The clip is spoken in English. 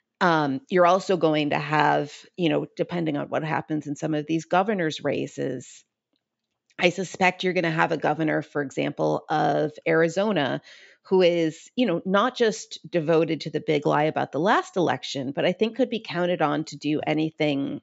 you're also going to have, you know, depending on what happens in some of these governor's races, I suspect you're going to have a governor, for example, of Arizona who is, you know, not just devoted to the big lie about the last election, but I think could be counted on to do anything